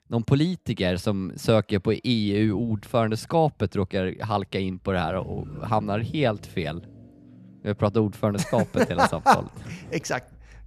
någon politiker som söker på EU-ordförandeskapet råkar halka in på det här och hamnar helt fel. Jag pratar ordförandeskapet hela samtalet. Exakt,